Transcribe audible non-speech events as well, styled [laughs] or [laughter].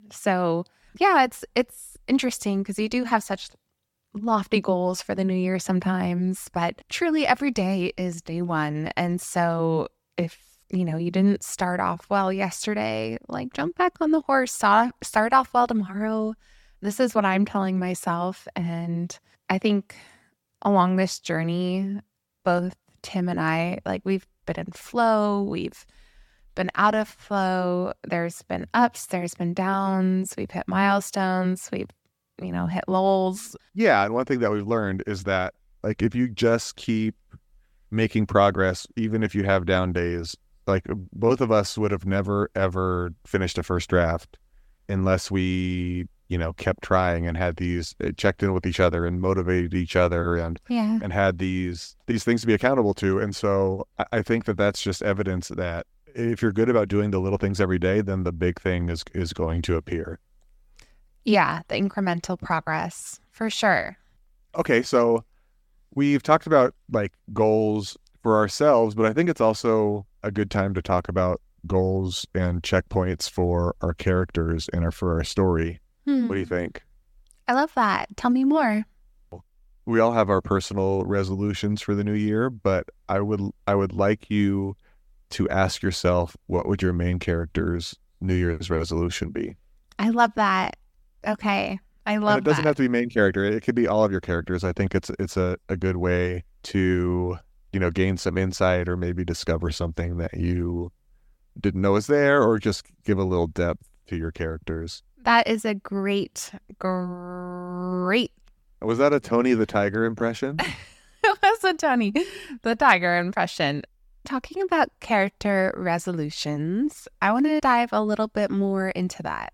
so yeah, it's it's interesting because you do have such lofty goals for the new year sometimes, but truly every day is day 1. And so if, you know, you didn't start off well yesterday, like jump back on the horse, start off well tomorrow. This is what I'm telling myself and I think along this journey, both Tim and I, like we've been in flow, we've been out of flow there's been ups there's been downs we've hit milestones we've you know hit lows yeah and one thing that we've learned is that like if you just keep making progress even if you have down days like both of us would have never ever finished a first draft unless we you know kept trying and had these checked in with each other and motivated each other and yeah and had these these things to be accountable to and so i, I think that that's just evidence that if you're good about doing the little things every day then the big thing is is going to appear. Yeah, the incremental progress. For sure. Okay, so we've talked about like goals for ourselves, but I think it's also a good time to talk about goals and checkpoints for our characters and for our story. Hmm. What do you think? I love that. Tell me more. We all have our personal resolutions for the new year, but I would I would like you to ask yourself, what would your main character's New Year's resolution be? I love that. Okay, I love. And it that. doesn't have to be main character. It could be all of your characters. I think it's it's a, a good way to you know gain some insight or maybe discover something that you didn't know was there or just give a little depth to your characters. That is a great, great. Was that a Tony the Tiger impression? [laughs] it was a Tony the Tiger impression talking about character resolutions i want to dive a little bit more into that